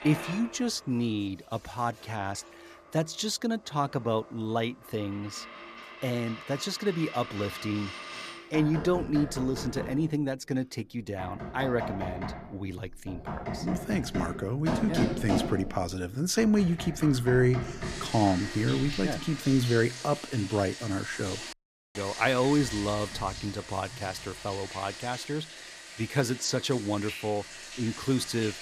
if you just need a podcast that's just going to talk about light things and that's just going to be uplifting and you don't need to listen to anything that's going to take you down. I recommend we like theme parks. Thanks Marco. We do yeah. keep things pretty positive. In the same way you keep things very calm here, we like yeah. to keep things very up and bright on our show. you go. I always love talking to podcaster fellow podcasters because it's such a wonderful inclusive